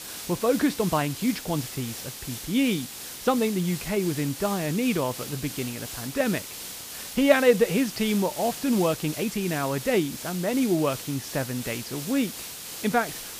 were focused on buying huge quantities of PPE, something the UK was in dire need of at the beginning of the pandemic. He added that his team were often working 18 hour days and many were working seven days a week. In fact,